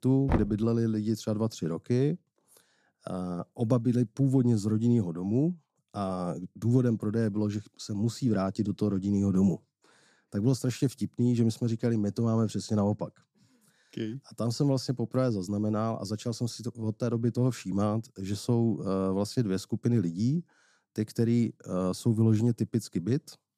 kde bydleli lidi třeba dva, tři roky. Uh, oba byli původně z rodinného domu a důvodem prodeje bylo, že se musí vrátit do toho rodinného domu. Tak bylo strašně vtipný, že my jsme říkali, my to máme přesně naopak. Okay. A tam jsem vlastně poprvé zaznamenal a začal jsem si to od té doby toho všímat, že jsou vlastně dvě skupiny lidí, ty, který jsou vyloženě typicky byt